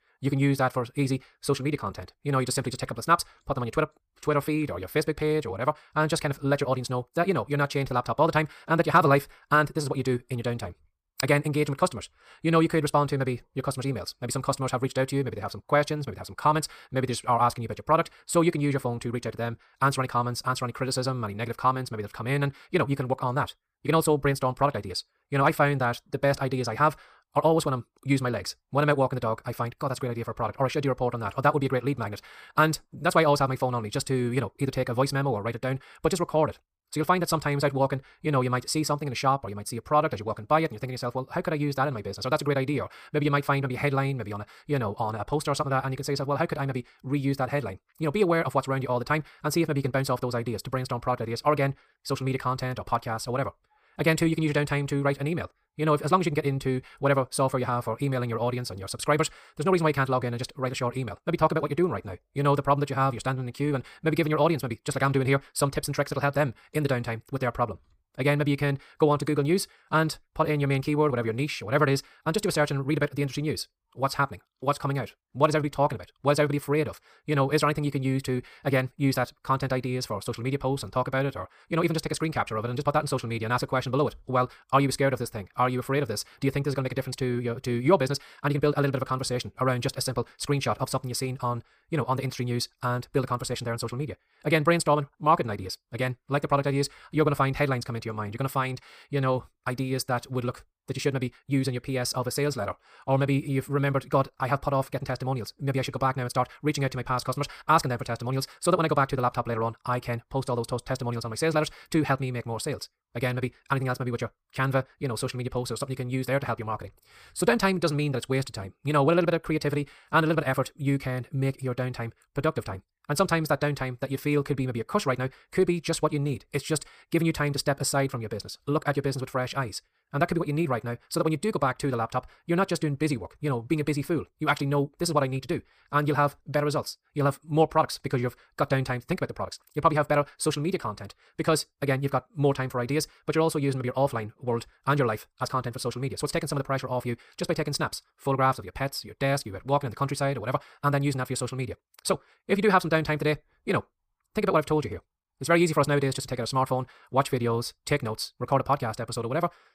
you can use that for easy social media content you know you just simply just take a couple of snaps put them on your twitter twitter feed or your facebook page or whatever and just kind of let your audience know that you know you're not chained to the laptop all the time and that you have a life and this is what you do in your downtime Again, engaging with customers. You know, you could respond to maybe your customers' emails. Maybe some customers have reached out to you, maybe they have some questions, maybe they have some comments, maybe they just are asking you about your product. So you can use your phone to reach out to them, answer any comments, answer any criticism, any negative comments, maybe they've come in, and you know, you can work on that. You can also brainstorm product ideas. You know, I found that the best ideas I have are always when I'm use my legs. When I'm out walking the dog, I find, God, that's a great idea for a product, or I should do a report on that, or that would be a great lead magnet. And that's why I always have my phone on me, just to, you know, either take a voice memo or write it down, but just record it. So you'll find that sometimes out walking, you know, you might see something in a shop or you might see a product as you're walking by it and you're thinking to yourself, well, how could I use that in my business? Or that's a great idea. Or maybe you might find maybe a headline maybe on a you know on a poster or something like that, and you can say to yourself, well, how could I maybe reuse that headline? You know, be aware of what's around you all the time and see if maybe you can bounce off those ideas to brainstorm product ideas or again social media content or podcasts or whatever. Again, too, you can use your downtime to write an email. You know, if, as long as you can get into whatever software you have for emailing your audience and your subscribers, there's no reason why you can't log in and just write a short email. Maybe talk about what you're doing right now. You know, the problem that you have, you're standing in the queue, and maybe giving your audience, maybe just like I'm doing here, some tips and tricks that'll help them in the downtime with their problem. Again, maybe you can go on to Google News and put in your main keyword, whatever your niche or whatever it is, and just do a search and read about the industry news what's happening what's coming out what is everybody talking about what is everybody afraid of you know is there anything you can use to again use that content ideas for social media posts and talk about it or you know even just take a screen capture of it and just put that in social media and ask a question below it well are you scared of this thing are you afraid of this do you think this is going to make a difference to your to your business and you can build a little bit of a conversation around just a simple screenshot of something you've seen on you know on the industry news and build a conversation there on social media again brainstorming marketing ideas again like the product ideas you're going to find headlines come into your mind you're going to find you know ideas that would look that you should maybe use in your ps of a sales letter or maybe you've remembered, God, I have put off getting testimonials. Maybe I should go back now and start reaching out to my past customers, asking them for testimonials, so that when I go back to the laptop later on, I can post all those to- testimonials on my sales letters to help me make more sales. Again, maybe anything else, maybe with your Canva, you know, social media posts or something you can use there to help your marketing. So, downtime doesn't mean that it's wasted time. You know, with a little bit of creativity, and a little bit of effort, you can make your downtime productive time. And sometimes that downtime that you feel could be maybe a cush right now could be just what you need. It's just giving you time to step aside from your business, look at your business with fresh eyes. And that could be what you need right now so that when you do go back to the laptop, you're not just doing busy work, you know, being a busy fool. You actually know this is what I need to do and you'll have better results you'll have more products because you've got downtime to think about the products. You'll probably have better social media content because again you've got more time for ideas, but you're also using maybe your offline world and your life as content for social media. So it's taking some of the pressure off you just by taking snaps, photographs of your pets, your desk, you were walking in the countryside or whatever, and then using that for your social media. So if you do have some downtime today, you know, think about what I've told you here. It's very easy for us nowadays just to take out a smartphone, watch videos, take notes, record a podcast episode, or whatever.